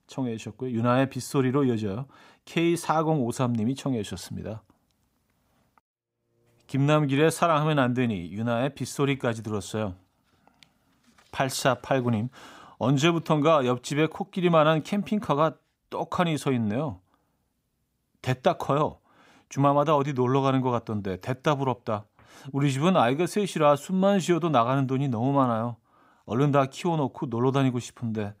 청해 주셨고요 윤나의 빗소리로 이어져요 K4053님이 청해 주셨습니다 김남길의 사랑하면 안 되니 윤나의 빗소리까지 들었어요 8489님 언제부턴가 옆집에 코끼리만한 캠핑카가 떡하니 서 있네요. 됐다 커요. 주말마다 어디 놀러 가는 것 같던데 됐다 부럽다. 우리 집은 아이가 셋이라 숨만 쉬어도 나가는 돈이 너무 많아요. 얼른 다 키워놓고 놀러 다니고 싶은데